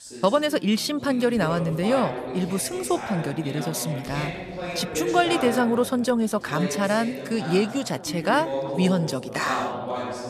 법원에서 1심 판결이 나왔는데요. 일부 승소 판결이 내려졌습니다. 집중관리 대상으로 선정해서 감찰한 그 예규 자체가 위헌적이다.